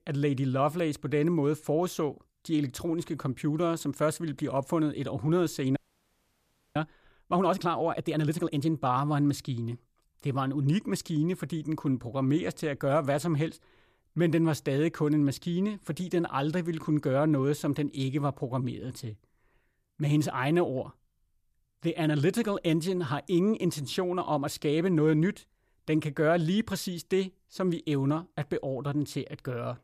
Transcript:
at Lady Lovelace på denne måde foreså de elektroniske computere, som først ville blive opfundet et århundrede senere, var hun også klar over, at The Analytical Engine bare var en maskine. Det var en unik maskine, fordi den kunne programmeres til at gøre hvad som helst, men den var stadig kun en maskine, fordi den aldrig ville kunne gøre noget, som den ikke var programmeret til. Med hendes egne ord. The Analytical Engine har ingen intentioner om at skabe noget nyt, den kan gøre lige præcis det, som vi evner at beordre den til at gøre.